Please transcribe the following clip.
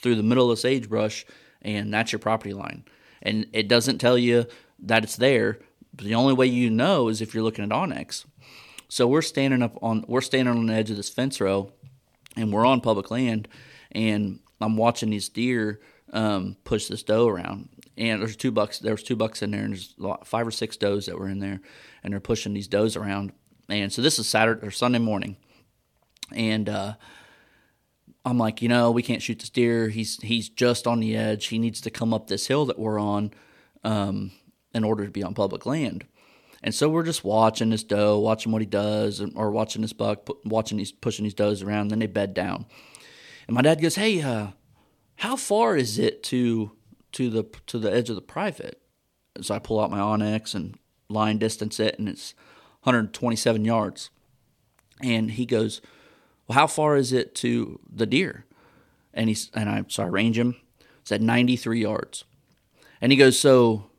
through the middle of the sagebrush and that's your property line and it doesn't tell you that it's there but the only way you know is if you're looking at onyx so we're standing up on we're standing on the edge of this fence row and we're on public land, and I'm watching these deer um, push this doe around. And there's two bucks. there's two bucks in there, and there's five or six does that were in there, and they're pushing these does around. And so this is Saturday or Sunday morning, and uh, I'm like, you know, we can't shoot this deer. He's, he's just on the edge. He needs to come up this hill that we're on um, in order to be on public land and so we're just watching this doe watching what he does or watching this buck watching these pushing these does around then they bed down and my dad goes hey uh, how far is it to, to, the, to the edge of the private and so i pull out my onyx and line distance it and it's 127 yards and he goes well how far is it to the deer and, he, and i sorry range him it's at 93 yards and he goes so